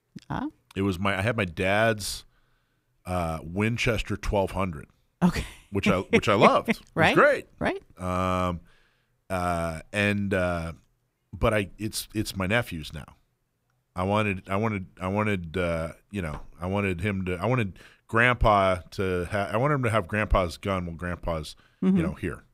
It was my—I had my dad's uh, Winchester 1200. Okay. Which I which I loved. right. It was great. Right. Um. Uh. And uh. But I—it's—it's it's my nephews now. I wanted I wanted I wanted uh, you know, I wanted him to I wanted grandpa to ha- I wanted him to have grandpa's gun while grandpa's, mm-hmm. you know, here